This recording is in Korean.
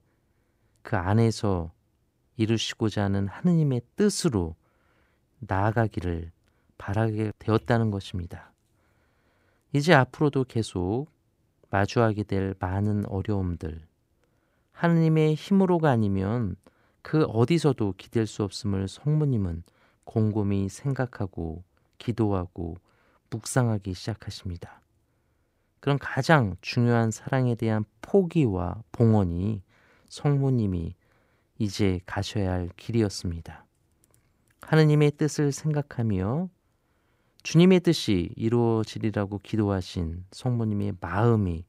그 안에서 이루시고자 하는 하느님의 뜻으로 나아가기를 바라게 되었다는 것입니다. 이제 앞으로도 계속 마주하게 될 많은 어려움들 하느님의 힘으로가 아니면 그 어디서도 기댈 수 없음을 성모님은 곰곰이 생각하고 기도하고 묵상하기 시작하십니다. 그런 가장 중요한 사랑에 대한 포기와 봉헌이 성모님이 이제 가셔야 할 길이었습니다. 하느님의 뜻을 생각하며 주님의 뜻이 이루어지리라고 기도하신 성모님의 마음이